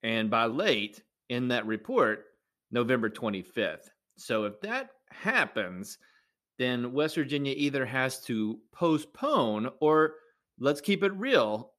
And by late in that report, November 25th. So, if that happens, then West Virginia either has to postpone or let's keep it real